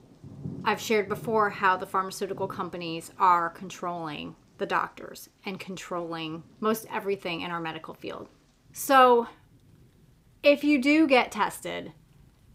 I've shared before how the pharmaceutical companies are controlling. The doctors and controlling most everything in our medical field. So, if you do get tested,